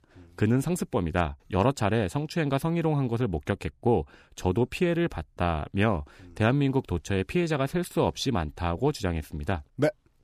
그는 상습범이다. 여러 차례 성추행과 성희롱 한 것을 목격했고, 저도 피해를 봤다며, 대한민국 도처에 피해자가 셀수 없이 많다고 주장했습니다.